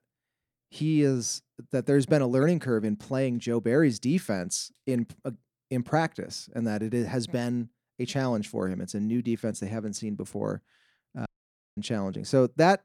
he is that there's been a learning curve in playing Joe Barry's defense in. A, in practice, and that it has been a challenge for him. It's a new defense they haven't seen before, um, been challenging. So that